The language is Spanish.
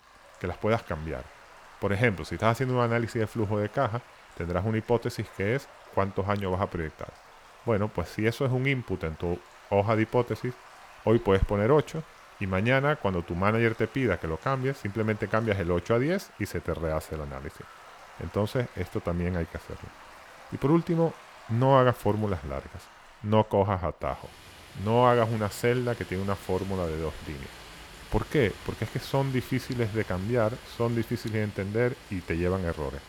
que las puedas cambiar. Por ejemplo, si estás haciendo un análisis de flujo de caja, tendrás una hipótesis que es cuántos años vas a proyectar. Bueno, pues si eso es un input en tu hoja de hipótesis, hoy puedes poner 8 y mañana, cuando tu manager te pida que lo cambies, simplemente cambias el 8 a 10 y se te rehace el análisis. Entonces, esto también hay que hacerlo. Y por último, no hagas fórmulas largas, no cojas atajos, no hagas una celda que tiene una fórmula de dos líneas. ¿Por qué? Porque es que son difíciles de cambiar, son difíciles de entender y te llevan errores.